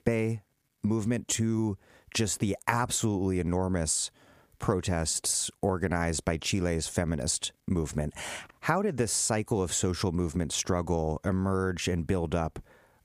movement to just the absolutely enormous protests organized by Chile's feminist movement. How did this cycle of social movement struggle emerge and build up